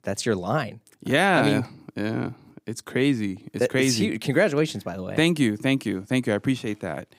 that's your line. Yeah, I mean, yeah, it's crazy. It's th- crazy. It's Congratulations, by the way. Thank you, thank you, thank you. I appreciate that.